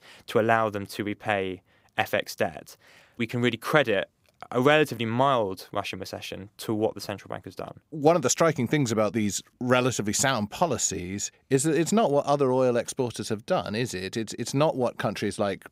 to allow them to repay fx debt we can really credit a relatively mild Russian recession to what the central bank has done. One of the striking things about these relatively sound policies is that it's not what other oil exporters have done, is it? It's it's not what countries like